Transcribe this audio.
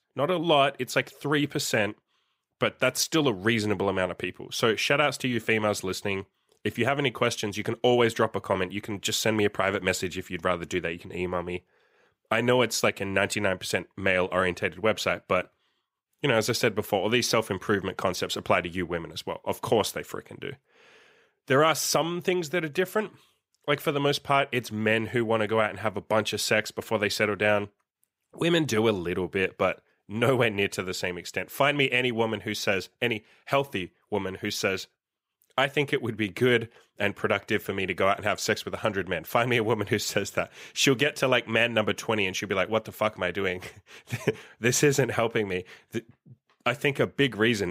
Not a lot, it's like 3%, but that's still a reasonable amount of people. So shout outs to you, females listening. If you have any questions, you can always drop a comment. You can just send me a private message if you'd rather do that. You can email me. I know it's like a ninety-nine percent male-oriented website, but you know, as I said before, all these self-improvement concepts apply to you, women as well. Of course, they freaking do. There are some things that are different. Like for the most part, it's men who want to go out and have a bunch of sex before they settle down. Women do a little bit, but nowhere near to the same extent. Find me any woman who says any healthy woman who says. I think it would be good and productive for me to go out and have sex with a hundred men. Find me a woman who says that she'll get to like man number twenty and she'll be like, What the fuck am I doing? this isn't helping me. I think a big reason